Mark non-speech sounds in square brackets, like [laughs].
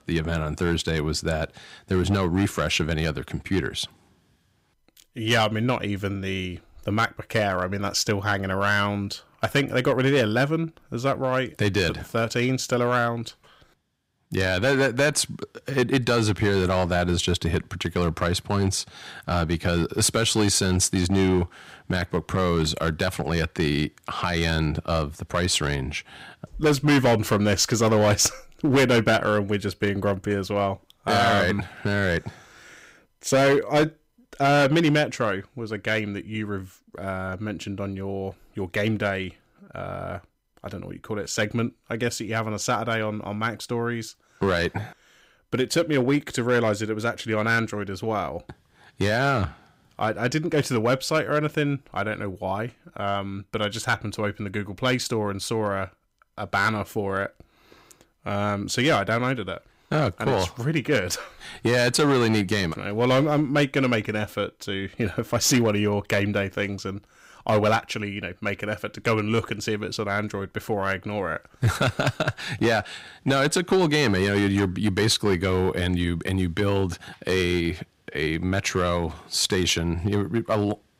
the event on Thursday was that there was no refresh of any other computers. Yeah, I mean, not even the, the MacBook Air. I mean, that's still hanging around. I think they got rid of the 11. Is that right? They did. 13 still around. Yeah, that, that, that's it, it. Does appear that all that is just to hit particular price points, uh, because especially since these new MacBook Pros are definitely at the high end of the price range. Let's move on from this, because otherwise [laughs] we're no better, and we're just being grumpy as well. Yeah. Um, all right, all right. So, I uh, Mini Metro was a game that you've rev- uh, mentioned on your your game day. Uh, I don't know what you call it segment. I guess that you have on a Saturday on, on Mac stories, right? But it took me a week to realize that it was actually on Android as well. Yeah, I, I didn't go to the website or anything. I don't know why, um, but I just happened to open the Google Play Store and saw a a banner for it. Um, so yeah, I downloaded it. Oh, cool! And it's really good. [laughs] yeah, it's a really neat game. Well, I'm I'm make, gonna make an effort to you know if I see one of your game day things and i will actually you know, make an effort to go and look and see if it's on android before i ignore it [laughs] yeah no it's a cool game you, know, you're, you basically go and you, and you build a, a metro station you, a